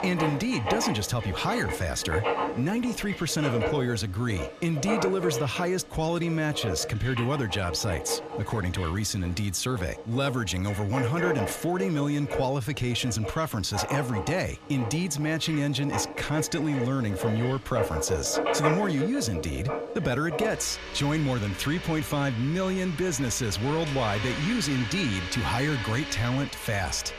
And Indeed doesn't just help you hire faster. 93% of employers agree Indeed delivers the highest quality matches compared to other job sites, according to a recent Indeed survey. Leveraging over 140 million qualifications and preferences every day, Indeed's matching engine is constantly learning from your preferences. So the more you use Indeed, the better it gets. Join more than 3.5 million businesses worldwide that use Indeed to hire great talent fast.